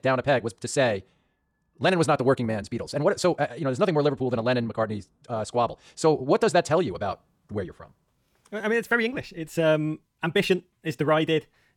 down a peg was to say lennon was not the working man's beatles and what so uh, you know there's nothing more liverpool than a lennon mccartney uh, squabble so what does that tell you about where you're from i mean it's very english it's um, ambition is derided